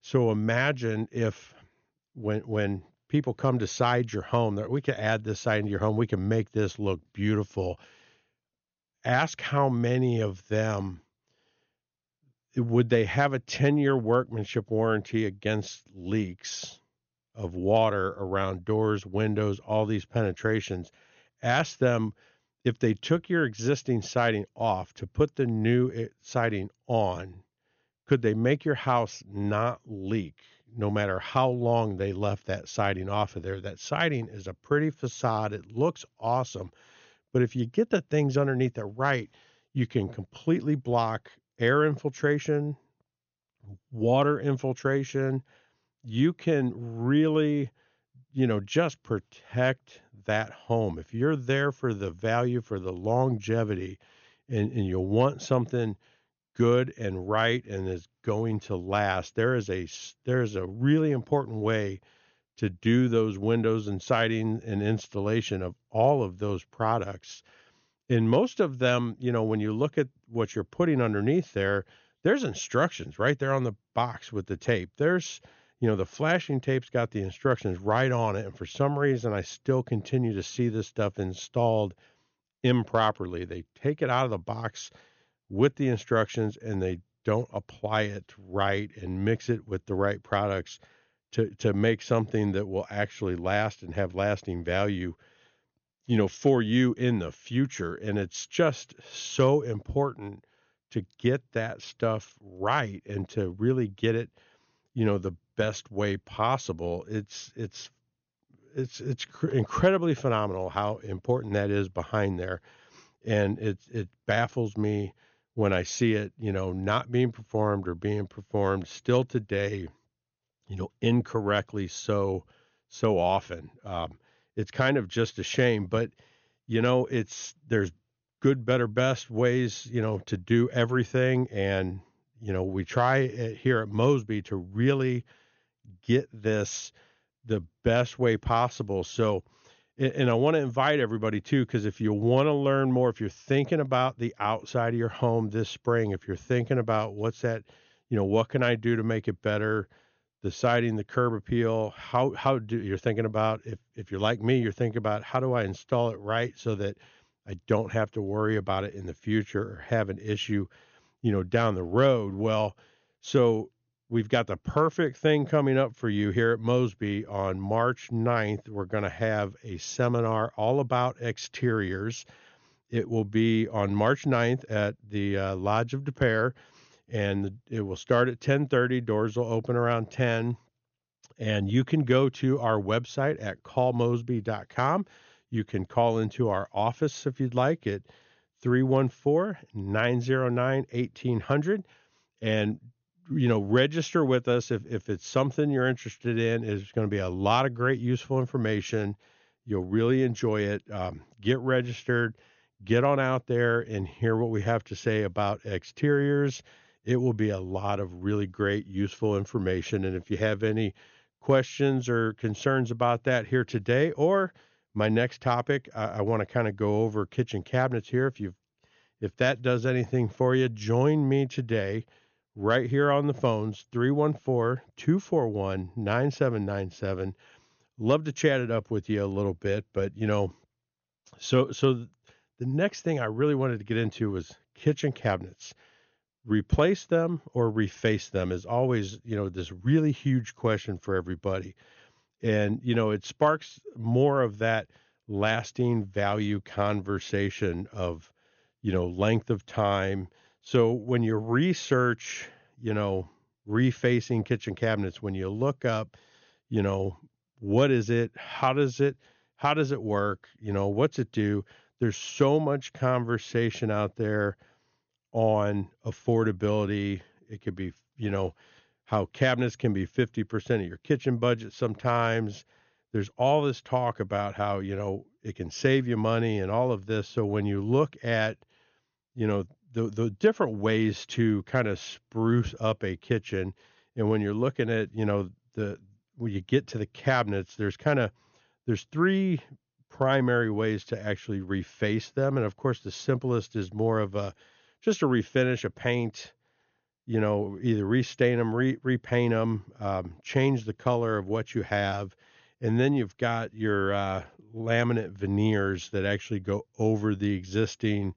So imagine if when when people come to side your home that we could add this side into your home. We can make this look beautiful. Ask how many of them would they have a 10 year workmanship warranty against leaks of water around doors, windows, all these penetrations? Ask them if they took your existing siding off to put the new siding on, could they make your house not leak no matter how long they left that siding off of there? That siding is a pretty facade, it looks awesome. But if you get the things underneath it right, you can completely block air infiltration, water infiltration. You can really, you know, just protect that home. If you're there for the value, for the longevity, and, and you want something good and right and is going to last, there is a, there is a really important way. To do those windows and siding and installation of all of those products. And most of them, you know, when you look at what you're putting underneath there, there's instructions right there on the box with the tape. There's, you know, the flashing tape's got the instructions right on it. And for some reason, I still continue to see this stuff installed improperly. They take it out of the box with the instructions and they don't apply it right and mix it with the right products. To, to make something that will actually last and have lasting value you know for you in the future and it's just so important to get that stuff right and to really get it you know the best way possible it's it's it's it's cr- incredibly phenomenal how important that is behind there and it it baffles me when i see it you know not being performed or being performed still today you know incorrectly so so often um, it's kind of just a shame but you know it's there's good better best ways you know to do everything and you know we try it here at Mosby to really get this the best way possible so and I want to invite everybody too cuz if you want to learn more if you're thinking about the outside of your home this spring if you're thinking about what's that you know what can I do to make it better deciding the, the curb appeal, how, how do you're thinking about if, if you're like me, you're thinking about how do I install it right so that I don't have to worry about it in the future or have an issue you know down the road. Well, so we've got the perfect thing coming up for you here at Mosby. On March 9th, we're going to have a seminar all about exteriors. It will be on March 9th at the uh, Lodge of De Pere. And it will start at 1030. Doors will open around 10. And you can go to our website at callmosby.com. You can call into our office if you'd like at 314-909-1800. And, you know, register with us if, if it's something you're interested in. It's going to be a lot of great, useful information. You'll really enjoy it. Um, get registered. Get on out there and hear what we have to say about exteriors it will be a lot of really great useful information and if you have any questions or concerns about that here today or my next topic i, I want to kind of go over kitchen cabinets here if you if that does anything for you join me today right here on the phones 314-241-9797 love to chat it up with you a little bit but you know so so the next thing i really wanted to get into was kitchen cabinets replace them or reface them is always, you know, this really huge question for everybody. And you know, it sparks more of that lasting value conversation of, you know, length of time. So when you research, you know, refacing kitchen cabinets when you look up, you know, what is it? How does it how does it work? You know, what's it do? There's so much conversation out there on affordability it could be you know how cabinets can be 50% of your kitchen budget sometimes there's all this talk about how you know it can save you money and all of this so when you look at you know the the different ways to kind of spruce up a kitchen and when you're looking at you know the when you get to the cabinets there's kind of there's three primary ways to actually reface them and of course the simplest is more of a just to refinish, a paint, you know, either restain them, re- repaint them, um, change the color of what you have, and then you've got your uh, laminate veneers that actually go over the existing,